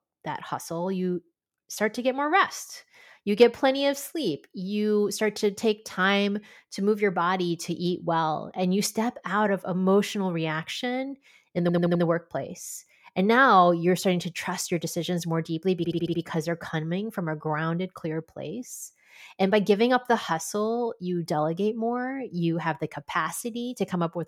that hustle. You start to get more rest. You get plenty of sleep. You start to take time to move your body to eat well, and you step out of emotional reaction in the workplace. And now you're starting to trust your decisions more deeply because they're coming from a grounded, clear place. And by giving up the hustle, you delegate more. You have the capacity to come up